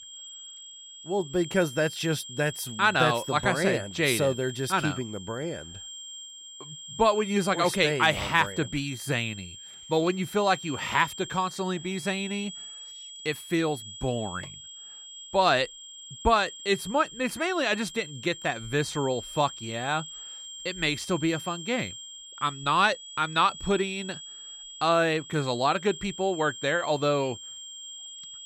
Well, because that's just that's I know that's the like brand, I said, jaded. so they're just I keeping know. the brand. But when you like okay, okay, I have brand. to be zany. But when you feel like you have to constantly be zany, it feels boring. But but it's mo- it's mainly I just didn't get that visceral fuck yeah it may still be a fun game i'm not i'm not putting uh because a lot of good people work there although